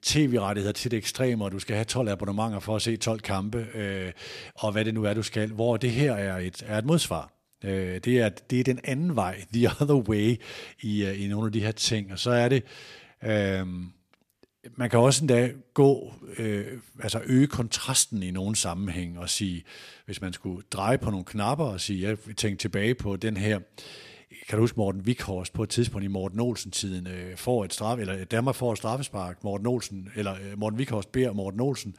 tv-rettigheder til det ekstreme, og du skal have 12 abonnementer for at se 12 kampe. Øh, og hvad det nu er, du skal. Hvor det her er et, er et modsvar. Øh, det, er, det er den anden vej. The other way i, i nogle af de her ting. Og så er det... Øh, man kan også endda gå, øh, altså øge kontrasten i nogle sammenhæng og sige, hvis man skulle dreje på nogle knapper og sige, jeg vil tænke tilbage på den her, kan du huske Morten Vikhorst på et tidspunkt i Morten Olsens tiden øh, får et straf, eller et Danmark får straffespark, Morten Olsen, eller Morten Vikhorst beder Morten Olsen